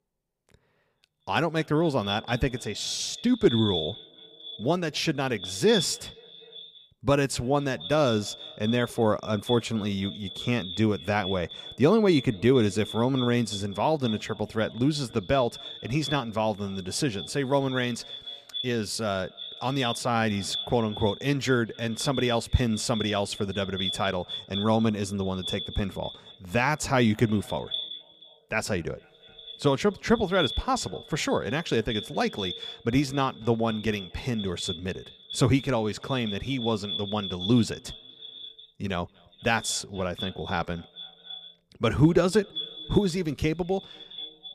I don't make the rules on that. I think it's a stupid rule, one that should not exist. But it's one that does, and therefore, unfortunately, you, you can't do it that way. The only way you could do it is if Roman Reigns is involved in a triple threat, loses the belt, and he's not involved in the decision. Say Roman Reigns is uh, on the outside, he's quote unquote injured, and somebody else pins somebody else for the WWE title, and Roman isn't the one to take the pinfall. That's how you could move forward. That's how you do it. So, a tri- triple threat is possible for sure, and actually, I think it's likely, but he's not the one getting pinned or submitted. So he could always claim that he wasn't the one to lose it. You know, that's what I think will happen. But who does it? Who's even capable?